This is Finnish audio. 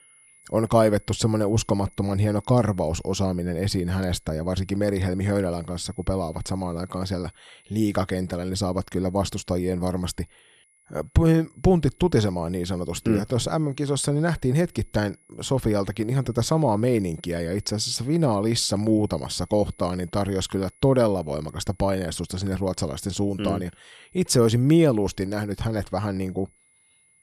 on kaivettu semmoinen uskomattoman hieno karvausosaaminen esiin hänestä, ja varsinkin Merihelmi Höydälän kanssa, kun pelaavat samaan aikaan siellä liikakentällä, niin saavat kyllä vastustajien varmasti puntit tutisemaan niin sanotusti. Mm. Ja tuossa MM-kisossa niin nähtiin hetkittäin Sofialtakin ihan tätä samaa meininkiä, ja itse asiassa finaalissa muutamassa kohtaa niin tarjosi kyllä todella voimakasta paineistusta sinne ruotsalaisten suuntaan, mm. ja itse olisin mieluusti nähnyt hänet vähän niin kuin